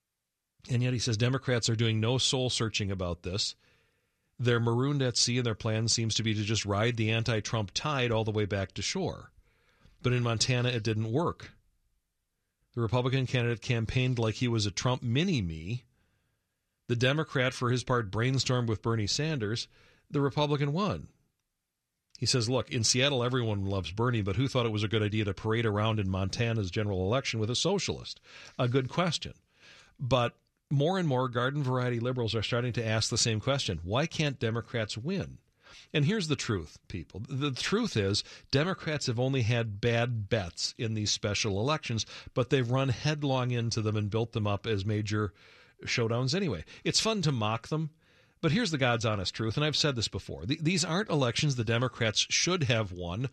And yet he says Democrats are doing no soul searching about this. They're marooned at sea, and their plan seems to be to just ride the anti Trump tide all the way back to shore. But in Montana, it didn't work. The Republican candidate campaigned like he was a Trump mini me. The Democrat, for his part, brainstormed with Bernie Sanders. The Republican won. He says, Look, in Seattle, everyone loves Bernie, but who thought it was a good idea to parade around in Montana's general election with a socialist? A good question. But more and more garden variety liberals are starting to ask the same question Why can't Democrats win? And here's the truth, people. The truth is, Democrats have only had bad bets in these special elections, but they've run headlong into them and built them up as major showdowns anyway it's fun to mock them but here's the god's honest truth and i've said this before Th- these aren't elections the democrats should have won